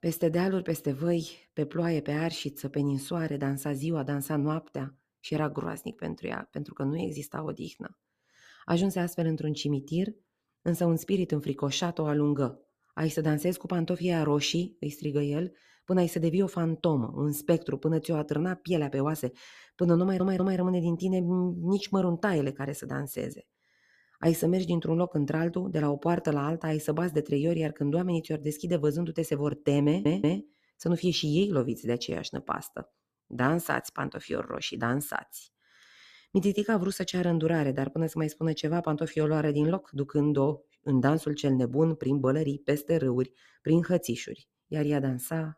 peste dealuri, peste văi, pe ploaie, pe arșiță, pe ninsoare, dansa ziua, dansa noaptea și era groaznic pentru ea, pentru că nu exista o Ajunse astfel într-un cimitir, însă un spirit înfricoșat o alungă. Ai să dansezi cu pantofii roșii, îi strigă el, până ai să devii o fantomă, un spectru, până ți-o atârna pielea pe oase, până nu mai rămâne din tine nici măruntaiele care să danseze. Ai să mergi dintr-un loc într-altul, de la o poartă la alta, ai să bați de trei ori, iar când oamenii ți-o deschide văzându-te se vor teme să nu fie și ei loviți de aceeași năpastă. Dansați, pantofiori roșii, dansați! Mititica a vrut să ceară îndurare, dar până să mai spună ceva, pantofii o luare din loc, ducând-o în dansul cel nebun, prin bălării, peste râuri, prin hățișuri. Iar ea dansa